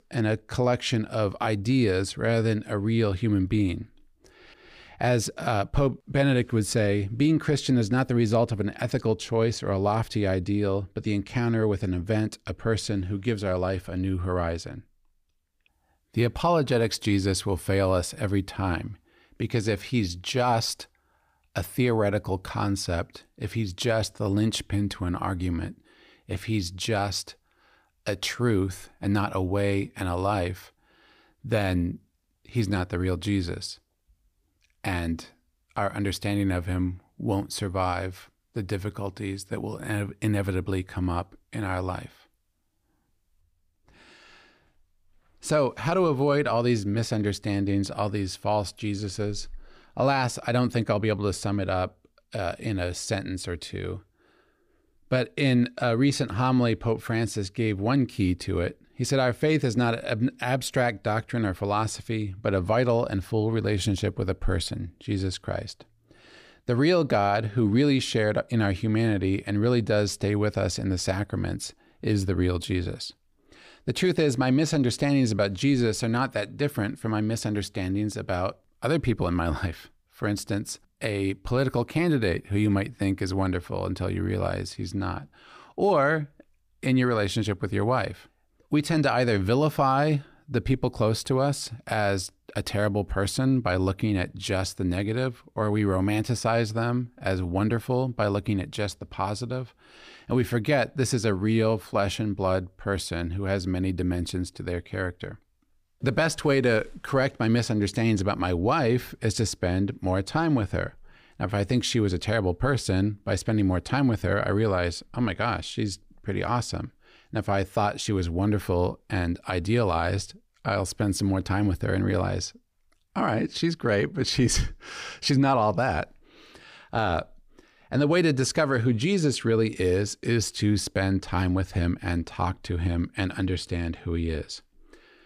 and a collection of ideas rather than a real human being. As uh, Pope Benedict would say, being Christian is not the result of an ethical choice or a lofty ideal, but the encounter with an event, a person who gives our life a new horizon. The apologetics Jesus will fail us every time, because if he's just a theoretical concept, if he's just the linchpin to an argument, if he's just a truth and not a way and a life, then he's not the real Jesus. And our understanding of him won't survive the difficulties that will inevitably come up in our life. So, how to avoid all these misunderstandings, all these false Jesuses? Alas, I don't think I'll be able to sum it up uh, in a sentence or two. But in a recent homily, Pope Francis gave one key to it. He said, Our faith is not an abstract doctrine or philosophy, but a vital and full relationship with a person, Jesus Christ. The real God who really shared in our humanity and really does stay with us in the sacraments is the real Jesus. The truth is, my misunderstandings about Jesus are not that different from my misunderstandings about other people in my life. For instance, a political candidate who you might think is wonderful until you realize he's not, or in your relationship with your wife. We tend to either vilify the people close to us as a terrible person by looking at just the negative or we romanticize them as wonderful by looking at just the positive and we forget this is a real flesh and blood person who has many dimensions to their character. The best way to correct my misunderstandings about my wife is to spend more time with her. Now if I think she was a terrible person by spending more time with her I realize, oh my gosh, she's pretty awesome. And if I thought she was wonderful and idealized, I'll spend some more time with her and realize, "All right, she's great, but she's she's not all that. Uh, and the way to discover who Jesus really is is to spend time with him and talk to him and understand who he is.